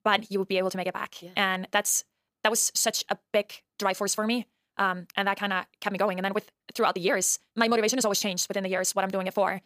but you would be able to make it back yeah. and that's that was such a big drive force for me um and that kind of kept me going and then with throughout the years my motivation has always changed within the years what I'm doing it for